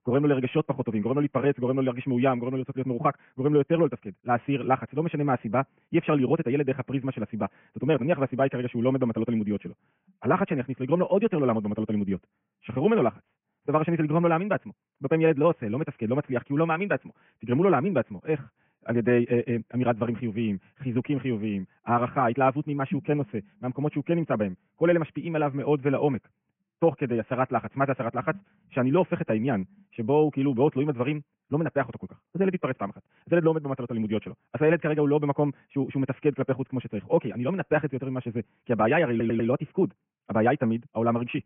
גורם לו לרגשות פחות טובים, גורם לו להתפרץ, גורם לו להרגיש מאוים, גורם לו לרצות להיות מרוחק, גורם לו יותר לא לתפקד. להסיר לחץ, לא משנה מה הסיבה, אי אפשר לראות את הילד דרך הפריזמה של הסיבה. זאת אומרת, נניח והסיבה היא כרגע שהוא לא עומד במטלות הלימודיות שלו. הלחץ שאני אכניס לו יגרום לו עוד יותר לא לעמוד במטלות הלימודיות. שחררו ממנו לחץ. הדבר השני זה לגרום לו להאמין בעצמו. כל פעם ילד לא עושה, לא מתפקד, לא מצליח, כי הוא לא מאמין בעצמו. תגרמו לו להאמין בעצמו. איך? על ידי אה, אה, אה, אמירת דברים חיוביים, חיזוקים חיוביים, הערכה, התלהבות ממה שהוא כן עושה, מהמקומות שהוא כן נמצא בהם. כל אלה משפיעים עליו מאוד ולעומק, תוך כדי הסרת לחץ. מה זה הסרת לחץ? שאני לא הופך את העניין שבו הוא כאילו, בואו תלויים לא הדברים, לא מנפח אותו כל כך. אז הילד יתפרץ פעם אחת. אז הילד לא עומד במטלות הלימודיות שלו. אז הילד כרגע הוא לא במקום שהוא, שהוא מתפקד כלפי חוץ כמו שצריך. אוקיי, אני לא מנפח את זה יותר ממה שזה, כי הבעיה היא הרי לא התפקוד, הבעיה היא תמיד העולם הרגשי.